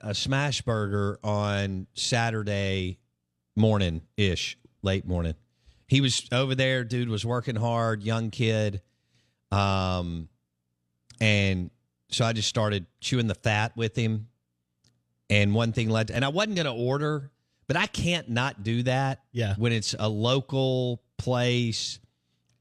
a smash burger on Saturday morning ish, late morning. He was over there. Dude was working hard. Young kid. Um, and so I just started chewing the fat with him. And one thing led to... And I wasn't going to order. But I can't not do that. Yeah. When it's a local place